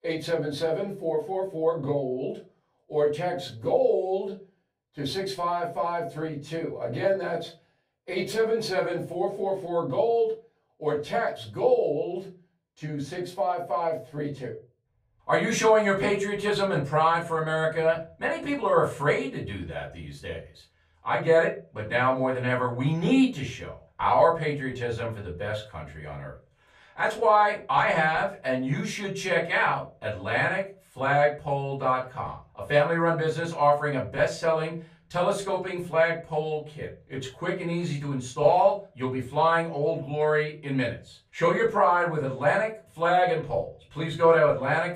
444 Gold, or text Gold to 65532. Again, that's 877 444 Gold, or text Gold to 65532. Are you showing your patriotism and pride for America? Many people are afraid to do that these days. I get it, but now more than ever, we need to show our patriotism for the best country on earth. That's why I have, and you should check out, AtlanticFlagPole.com, a family run business offering a best selling telescoping flagpole kit. It's quick and easy to install. You'll be flying old glory in minutes. Show your pride with Atlantic flag and poles. Please go to